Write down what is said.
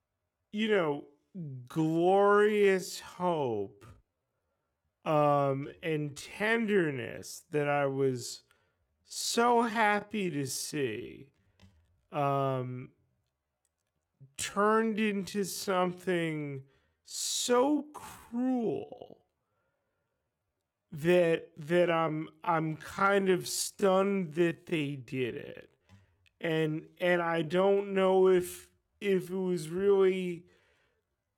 you know glorious hope um, and tenderness that I was so happy to see um, turned into something so cruel. That, that I'm I'm kind of stunned that they did it. And and I don't know if, if it was really